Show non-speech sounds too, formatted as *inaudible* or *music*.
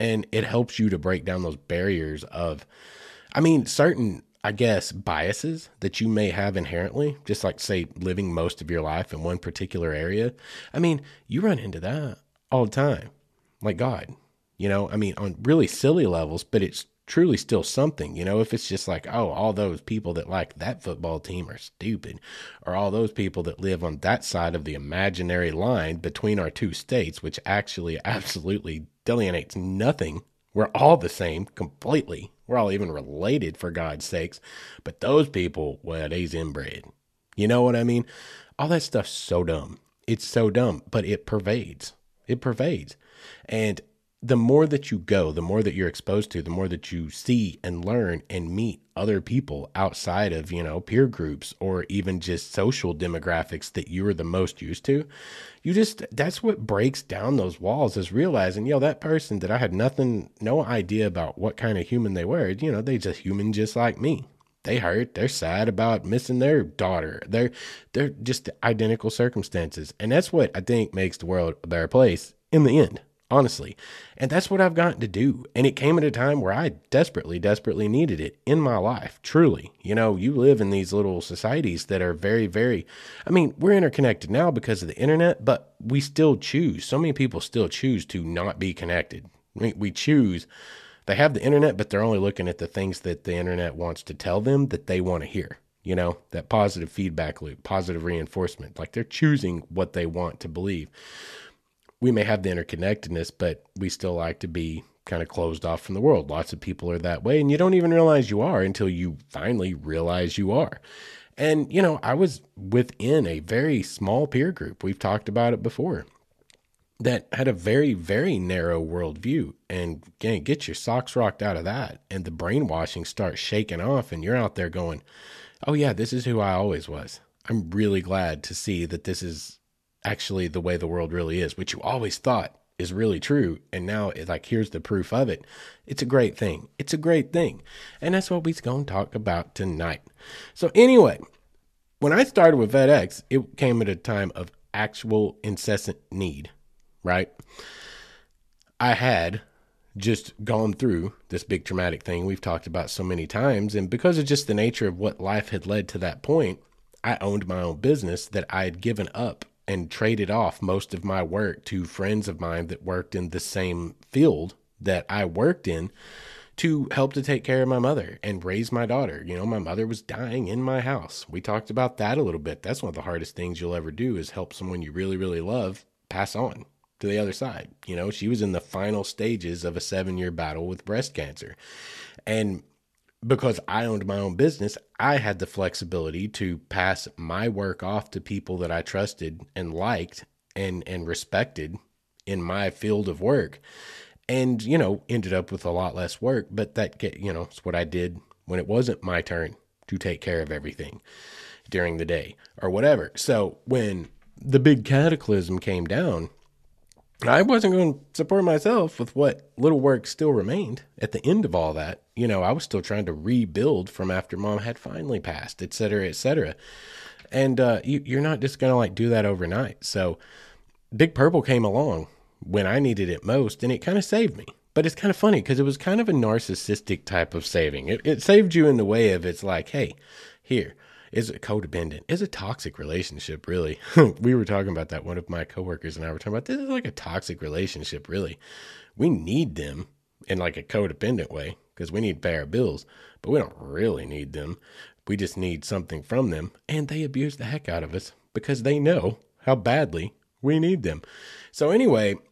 And it helps you to break down those barriers of I mean, certain I guess, biases that you may have inherently, just like say living most of your life in one particular area. I mean, you run into that all the time. Like God you know i mean on really silly levels but it's truly still something you know if it's just like oh all those people that like that football team are stupid or all those people that live on that side of the imaginary line between our two states which actually absolutely *laughs* delineates nothing we're all the same completely we're all even related for god's sakes but those people well they's inbred you know what i mean all that stuff's so dumb it's so dumb but it pervades it pervades and the more that you go the more that you're exposed to the more that you see and learn and meet other people outside of you know peer groups or even just social demographics that you're the most used to you just that's what breaks down those walls is realizing yo know, that person that i had nothing no idea about what kind of human they were you know they just human just like me they hurt they're sad about missing their daughter they're they're just identical circumstances and that's what i think makes the world a better place in the end Honestly, and that's what I've gotten to do. And it came at a time where I desperately, desperately needed it in my life. Truly, you know, you live in these little societies that are very, very, I mean, we're interconnected now because of the internet, but we still choose. So many people still choose to not be connected. I mean, we choose, they have the internet, but they're only looking at the things that the internet wants to tell them that they want to hear. You know, that positive feedback loop, positive reinforcement, like they're choosing what they want to believe. We may have the interconnectedness, but we still like to be kind of closed off from the world. Lots of people are that way, and you don't even realize you are until you finally realize you are. And, you know, I was within a very small peer group. We've talked about it before that had a very, very narrow worldview. And again, get your socks rocked out of that, and the brainwashing starts shaking off, and you're out there going, Oh, yeah, this is who I always was. I'm really glad to see that this is actually the way the world really is, which you always thought is really true. And now it's like here's the proof of it. It's a great thing. It's a great thing. And that's what we're going to talk about tonight. So anyway, when I started with FedEx, it came at a time of actual incessant need. Right? I had just gone through this big traumatic thing we've talked about so many times. And because of just the nature of what life had led to that point, I owned my own business that I had given up and traded off most of my work to friends of mine that worked in the same field that I worked in to help to take care of my mother and raise my daughter. You know, my mother was dying in my house. We talked about that a little bit. That's one of the hardest things you'll ever do is help someone you really, really love pass on to the other side. You know, she was in the final stages of a seven year battle with breast cancer. And because I owned my own business, I had the flexibility to pass my work off to people that I trusted and liked and, and respected in my field of work and, you know, ended up with a lot less work. But that, you know, is what I did when it wasn't my turn to take care of everything during the day or whatever. So when the big cataclysm came down. I wasn't going to support myself with what little work still remained at the end of all that. You know, I was still trying to rebuild from after mom had finally passed, et cetera, et cetera. And uh, you, you're not just going to like do that overnight. So, Big Purple came along when I needed it most and it kind of saved me. But it's kind of funny because it was kind of a narcissistic type of saving. It, it saved you in the way of it's like, hey, here. Is a codependent? Is a toxic relationship really? *laughs* we were talking about that. One of my coworkers and I were talking about. This is like a toxic relationship, really. We need them in like a codependent way because we need to pay our bills, but we don't really need them. We just need something from them, and they abuse the heck out of us because they know how badly we need them. So anyway,